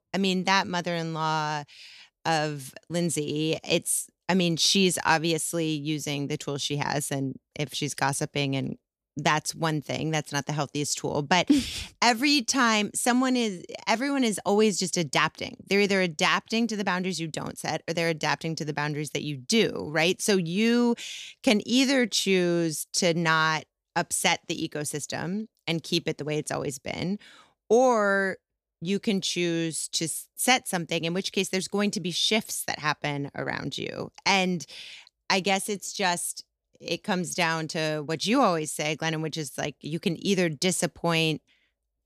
I mean, that mother-in-law of Lindsay, it's I mean, she's obviously using the tools she has and if she's gossiping and that's one thing. That's not the healthiest tool. But every time someone is, everyone is always just adapting. They're either adapting to the boundaries you don't set or they're adapting to the boundaries that you do, right? So you can either choose to not upset the ecosystem and keep it the way it's always been, or you can choose to set something, in which case there's going to be shifts that happen around you. And I guess it's just, it comes down to what you always say, Glennon, which is like you can either disappoint